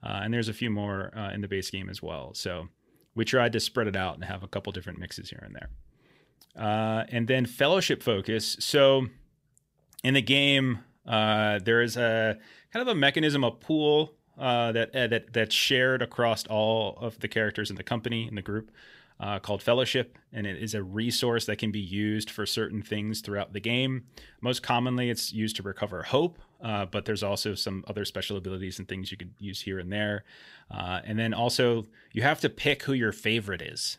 Uh, and there's a few more uh, in the base game as well. So – we tried to spread it out and have a couple different mixes here and there uh, and then fellowship focus so in the game uh, there is a kind of a mechanism a pool uh, that, uh, that that's shared across all of the characters in the company in the group uh, called fellowship and it is a resource that can be used for certain things throughout the game most commonly it's used to recover hope uh, but there's also some other special abilities and things you could use here and there, uh, and then also you have to pick who your favorite is,